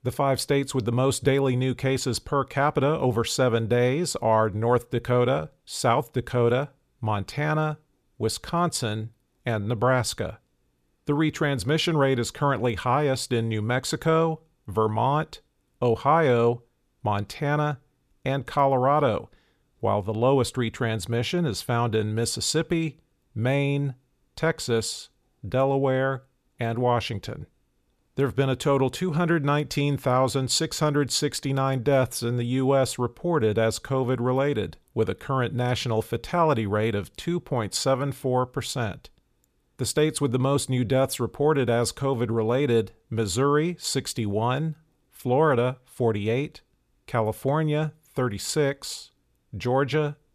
The five states with the most daily new cases per capita over seven days are North Dakota, South Dakota, Montana, Wisconsin, and Nebraska. The retransmission rate is currently highest in New Mexico, Vermont, Ohio, Montana, and Colorado, while the lowest retransmission is found in Mississippi, Maine, Texas, Delaware, and Washington. There have been a total 219,669 deaths in the US reported as COVID related with a current national fatality rate of 2.74%. The states with the most new deaths reported as COVID related: Missouri 61, Florida 48, California 36, Georgia